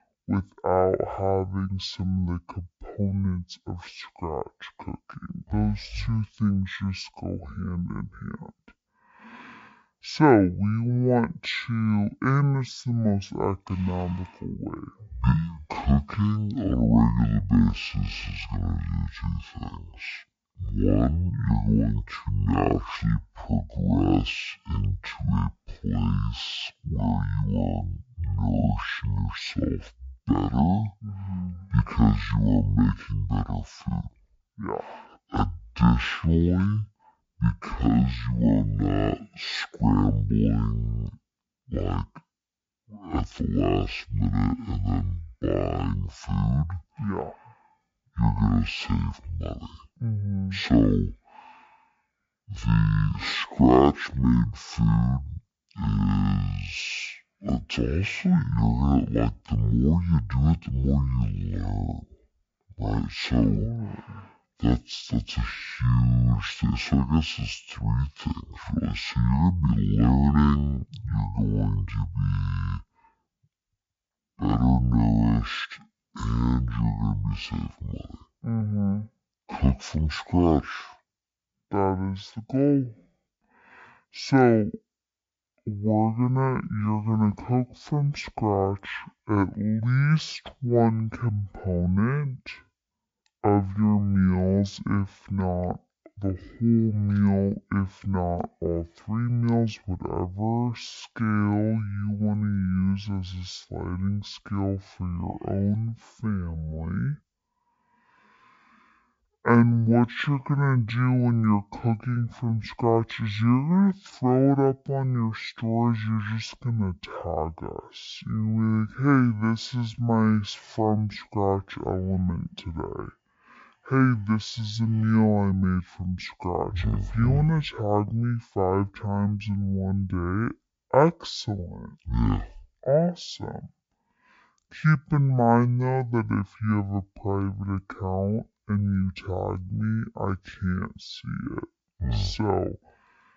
without having some of the components of scratch cooking. Those mm-hmm. two things just go hand in hand. So we want to, and it's the most economical way. Be, cooking on a regular basis is going to do two things. One, you're going to naturally progress into a place where you are nourishing yourself better mm-hmm. because you are making better food. Yeah. Additionally, because you are not scrambling like at the last minute and then buying food, yeah, you're going to save money. Mm-hmm. So the scratch-made food is. It's also you're going to like the more you do it, the more you learn right so totally. that's that's a huge thing so i guess it's three things really so you're gonna be learning you're going to be better nourished and you're gonna be saving money mm-hmm. cook from scratch that is the goal so we're gonna you're gonna cook from scratch at least one component of your meals if not the whole meal if not all three meals whatever scale you want to use as a sliding scale for your own family and what you're going to do when you're cooking from scratch is you're going to throw it up on your stories you're just going to tag us you're going to be like hey this is my from scratch element today hey this is a meal i made from scratch mm-hmm. if you want to tag me 5 times in one day excellent yeah awesome keep in mind though that if you have a private account and you tag me i can't see it mm. so